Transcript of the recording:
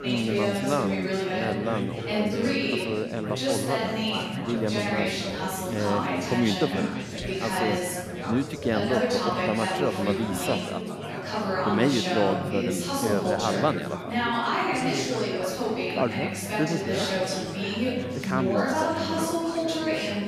ingenmansland mellan åttondel, alltså elva, tolva där någonstans vill jag minnas, eh, kommer ju inte att få rätt. Alltså nu tycker jag ändå på åtta matcher att de har visat att de är ju ett lag för den övre halvan i alla fall. Kanske, vi får se. Det kan ju också vara att de bara lever på hypen jag